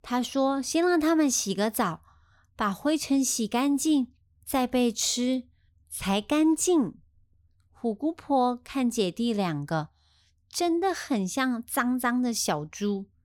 他说：“先让他们洗个澡，把灰尘洗干净，再被吃才干净。”虎姑婆看姐弟两个真的很像脏脏的小猪